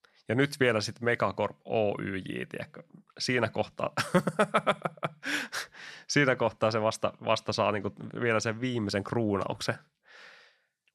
Ja nyt vielä sitten Megacorp Oyj, siinä kohtaa, siinä kohtaa, se vasta, vasta saa niinku vielä sen viimeisen kruunauksen.